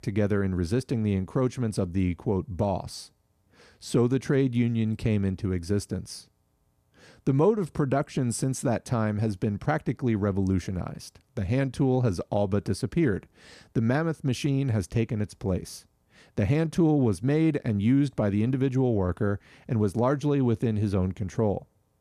together in resisting the encroachments of the quote boss so the trade union came into existence the mode of production since that time has been practically revolutionized the hand tool has all but disappeared the mammoth machine has taken its place the hand tool was made and used by the individual worker and was largely within his own control